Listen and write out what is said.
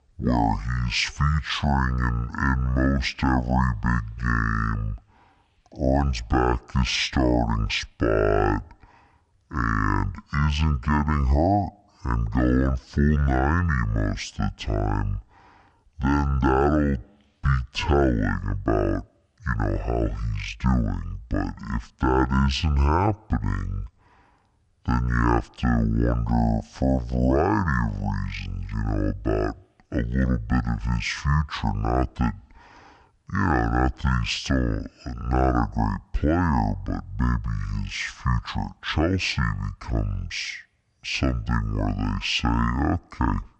where he's featuring in in most every big game earns back his starting spot and isn't getting hurt and going full 90 most of the time then that'll be telling about you know how he's doing but if that isn't happening then you have to wonder for a variety of reasons you know about a little bit of his future not that you know not that he's still not a great player but maybe his future at chelsea becomes something where they say okay